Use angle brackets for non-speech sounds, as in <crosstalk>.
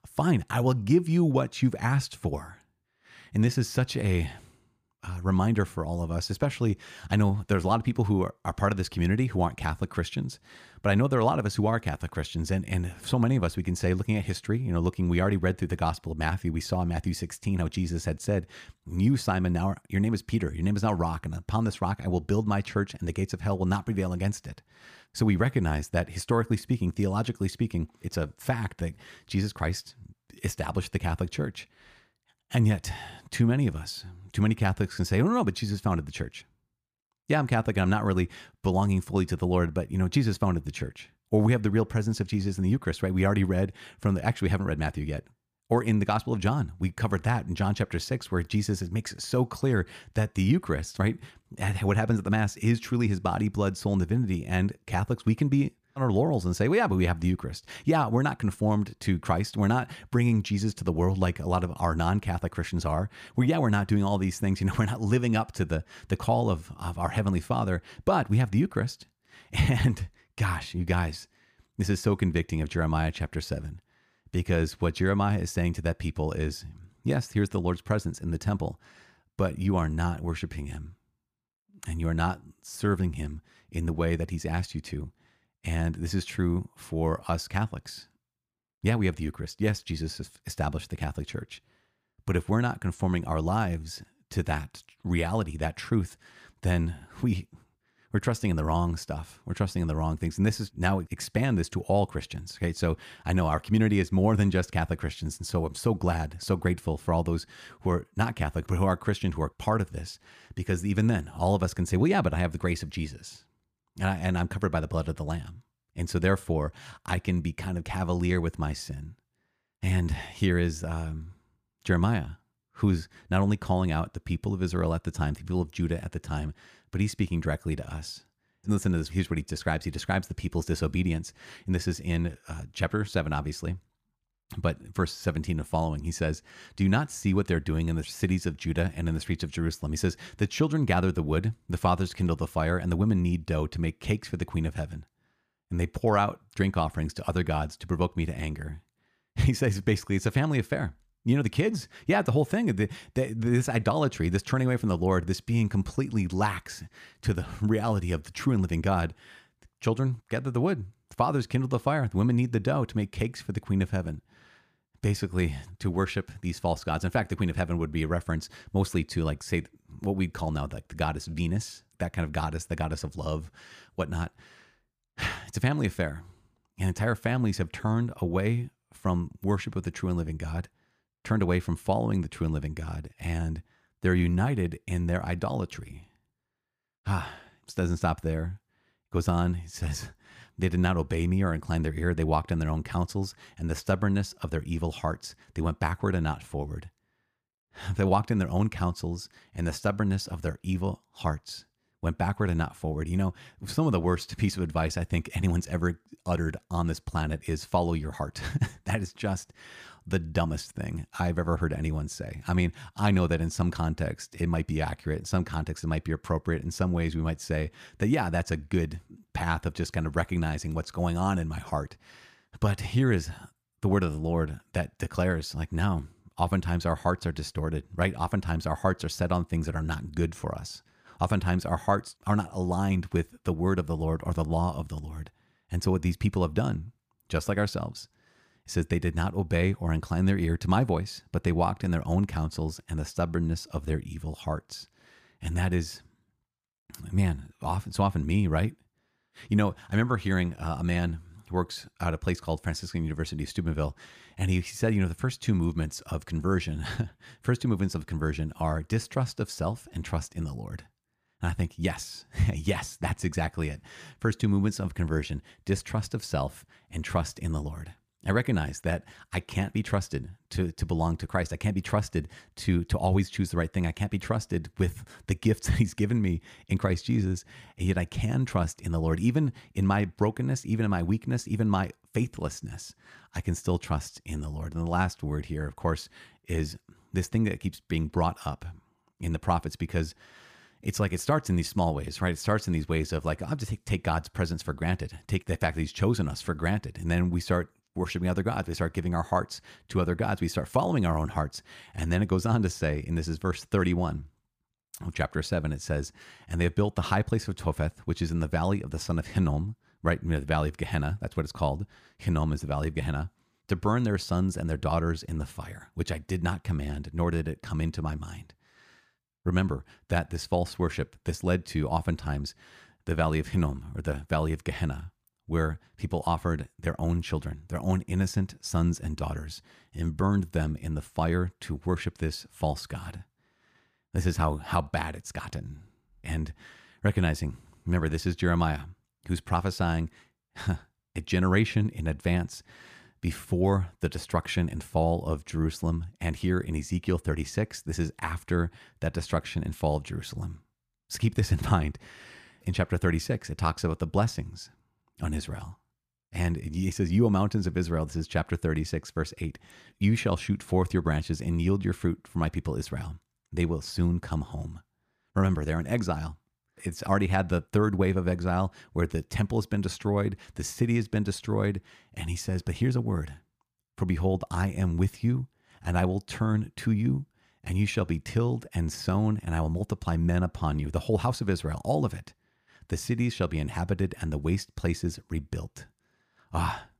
fine, I will give you what you've asked for. And this is such a a reminder for all of us, especially I know there's a lot of people who are, are part of this community who aren't Catholic Christians, but I know there are a lot of us who are Catholic Christians, and and so many of us we can say, looking at history, you know, looking we already read through the Gospel of Matthew, we saw in Matthew 16 how Jesus had said, "New Simon, now are, your name is Peter, your name is now rock, and upon this rock I will build my church, and the gates of hell will not prevail against it." So we recognize that historically speaking, theologically speaking, it's a fact that Jesus Christ established the Catholic Church. And yet, too many of us, too many Catholics can say, oh no, no, but Jesus founded the church. Yeah, I'm Catholic and I'm not really belonging fully to the Lord, but you know, Jesus founded the church. Or we have the real presence of Jesus in the Eucharist, right? We already read from the, actually, we haven't read Matthew yet. Or in the Gospel of John, we covered that in John chapter six, where Jesus makes it so clear that the Eucharist, right? And what happens at the Mass is truly his body, blood, soul, and divinity. And Catholics, we can be on our laurels and say well yeah but we have the eucharist yeah we're not conformed to christ we're not bringing jesus to the world like a lot of our non-catholic christians are we're, yeah we're not doing all these things you know we're not living up to the, the call of, of our heavenly father but we have the eucharist and gosh you guys this is so convicting of jeremiah chapter 7 because what jeremiah is saying to that people is yes here's the lord's presence in the temple but you are not worshiping him and you are not serving him in the way that he's asked you to and this is true for us Catholics. Yeah, we have the Eucharist. Yes, Jesus has established the Catholic Church. But if we're not conforming our lives to that reality, that truth, then we we're trusting in the wrong stuff. We're trusting in the wrong things. And this is now we expand this to all Christians. Okay, so I know our community is more than just Catholic Christians, and so I'm so glad, so grateful for all those who are not Catholic but who are Christians who are part of this. Because even then, all of us can say, "Well, yeah, but I have the grace of Jesus." And, I, and I'm covered by the blood of the Lamb. And so, therefore, I can be kind of cavalier with my sin. And here is um, Jeremiah, who's not only calling out the people of Israel at the time, the people of Judah at the time, but he's speaking directly to us. And listen to this. Here's what he describes he describes the people's disobedience. And this is in uh, chapter 7, obviously. But verse 17 and following, he says, Do you not see what they're doing in the cities of Judah and in the streets of Jerusalem? He says, The children gather the wood, the fathers kindle the fire, and the women knead dough to make cakes for the queen of heaven. And they pour out drink offerings to other gods to provoke me to anger. He says, Basically, it's a family affair. You know, the kids? Yeah, the whole thing, the, the, this idolatry, this turning away from the Lord, this being completely lax to the reality of the true and living God. Children gather the wood. The fathers kindled the fire, the women need the dough to make cakes for the queen of heaven. Basically, to worship these false gods. In fact, the queen of heaven would be a reference mostly to, like, say, what we call now, like, the goddess Venus, that kind of goddess, the goddess of love, whatnot. It's a family affair, and entire families have turned away from worship of the true and living God, turned away from following the true and living God, and they're united in their idolatry. Ah, it doesn't stop there goes on he says they did not obey me or incline their ear they walked in their own counsels and the stubbornness of their evil hearts they went backward and not forward they walked in their own counsels and the stubbornness of their evil hearts went backward and not forward you know some of the worst piece of advice i think anyone's ever uttered on this planet is follow your heart <laughs> that is just the dumbest thing i've ever heard anyone say i mean i know that in some context it might be accurate in some context it might be appropriate in some ways we might say that yeah that's a good path of just kind of recognizing what's going on in my heart but here is the word of the lord that declares like no oftentimes our hearts are distorted right oftentimes our hearts are set on things that are not good for us Oftentimes, our hearts are not aligned with the word of the Lord or the law of the Lord. And so, what these people have done, just like ourselves, says they did not obey or incline their ear to my voice, but they walked in their own counsels and the stubbornness of their evil hearts. And that is, man, often, so often me, right? You know, I remember hearing uh, a man who works at a place called Franciscan University of Steubenville, and he, he said, you know, the first two movements of conversion, <laughs> first two movements of conversion are distrust of self and trust in the Lord. And I think, yes, yes, that's exactly it. First two movements of conversion distrust of self and trust in the Lord. I recognize that I can't be trusted to, to belong to Christ. I can't be trusted to, to always choose the right thing. I can't be trusted with the gifts that He's given me in Christ Jesus. And yet I can trust in the Lord. Even in my brokenness, even in my weakness, even my faithlessness, I can still trust in the Lord. And the last word here, of course, is this thing that keeps being brought up in the prophets because it's like it starts in these small ways right it starts in these ways of like oh, i'm just take, take god's presence for granted take the fact that he's chosen us for granted and then we start worshiping other gods we start giving our hearts to other gods we start following our own hearts and then it goes on to say and this is verse 31 of chapter 7 it says and they have built the high place of topheth which is in the valley of the son of hinnom right you near know, the valley of gehenna that's what it's called hinnom is the valley of gehenna to burn their sons and their daughters in the fire which i did not command nor did it come into my mind remember that this false worship this led to oftentimes the valley of hinnom or the valley of gehenna where people offered their own children their own innocent sons and daughters and burned them in the fire to worship this false god this is how how bad it's gotten and recognizing remember this is jeremiah who's prophesying huh, a generation in advance before the destruction and fall of jerusalem and here in ezekiel 36 this is after that destruction and fall of jerusalem so keep this in mind in chapter 36 it talks about the blessings on israel and he says you o mountains of israel this is chapter 36 verse 8 you shall shoot forth your branches and yield your fruit for my people israel they will soon come home remember they're in exile it's already had the third wave of exile, where the temple has been destroyed, the city has been destroyed, and he says, But here's a word for behold, I am with you, and I will turn to you, and you shall be tilled and sown, and I will multiply men upon you, the whole house of Israel, all of it. The cities shall be inhabited and the waste places rebuilt. Ah,